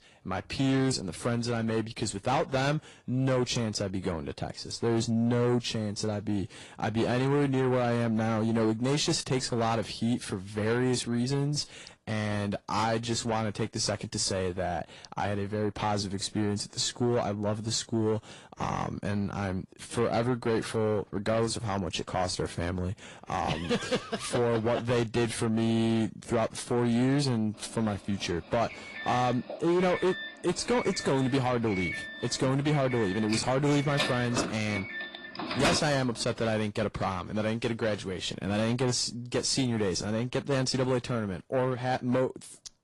and my peers and the friends that I made because without them no chance I'd be going to Texas. There's no chance that I'd be I'd be anywhere near where I am now. You know, Ignatius takes a lot of heat for various reasons. And I just want to take the second to say that I had a very positive experience at the school. I love the school um, and I'm forever grateful regardless of how much it cost our family um, for what they did for me throughout the four years and for my future. but um, you know it, it's go, it's going to be hard to leave. It's going to be hard to leave and it was hard to leave my friends and, Yes, I am upset that I didn't get a prom, and that I didn't get a graduation, and that I didn't get a, get senior days, and I didn't get the NCAA tournament or mo-